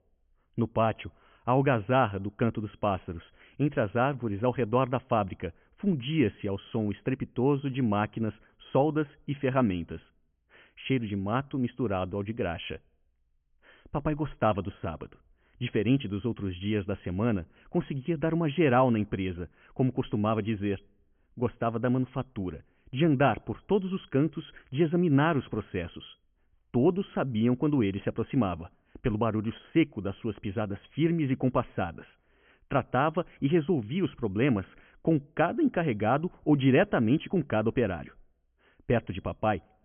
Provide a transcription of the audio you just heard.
No pátio, a algazarra do canto dos pássaros, entre as árvores ao redor da fábrica, fundia-se ao som estrepitoso de máquinas, soldas e ferramentas cheiro de mato misturado ao de graxa. Papai gostava do sábado. Diferente dos outros dias da semana, conseguia dar uma geral na empresa, como costumava dizer. Gostava da manufatura, de andar por todos os cantos, de examinar os processos. Todos sabiam quando ele se aproximava. Pelo barulho seco das suas pisadas firmes e compassadas. Tratava e resolvia os problemas com cada encarregado ou diretamente com cada operário. Perto de papai,